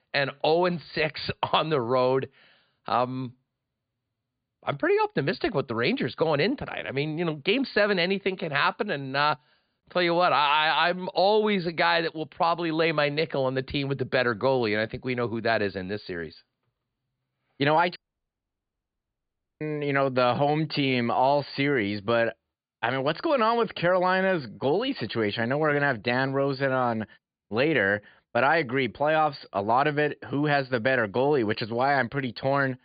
and 0 and 6 on the road um i'm pretty optimistic with the rangers going in tonight i mean you know game 7 anything can happen and uh Tell you what, I I'm always a guy that will probably lay my nickel on the team with the better goalie, and I think we know who that is in this series. You know, I totally you know the home team all series, but I mean, what's going on with Carolina's goalie situation? I know we're gonna have Dan Rosen on later, but I agree, playoffs, a lot of it. Who has the better goalie? Which is why I'm pretty torn